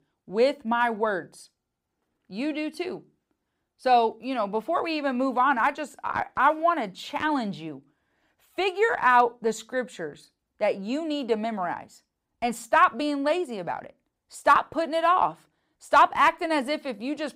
with my words. You do too. So, you know, before we even move on, I just I, I want to challenge you. Figure out the scriptures that you need to memorize and stop being lazy about it. Stop putting it off. Stop acting as if if you just